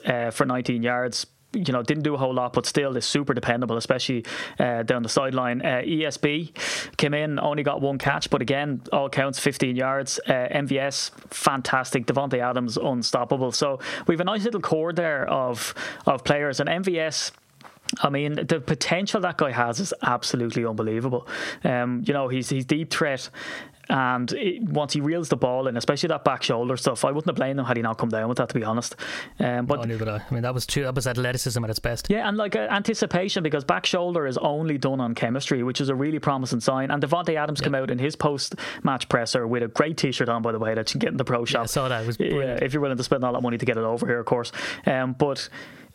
uh, for 19 yards you know, didn't do a whole lot, but still is super dependable, especially uh down the sideline. Uh ESB came in, only got one catch, but again, all counts 15 yards. Uh MVS, fantastic. Devontae Adams, unstoppable. So we have a nice little core there of, of players and MVS. I mean, the potential that guy has is absolutely unbelievable. Um, you know, he's he's deep threat. And it, once he reels the ball in, especially that back shoulder stuff, I wouldn't have blamed him had he not come down with that to be honest. Um but, no, would I. I mean that was too that was athleticism at its best. Yeah, and like uh, anticipation because back shoulder is only done on chemistry, which is a really promising sign. And Devontae Adams yeah. came out in his post match presser with a great t shirt on, by the way, that you can get in the pro shop. I yeah, saw that. It was brilliant. Uh, if you're willing to spend all that money to get it over here, of course. Um but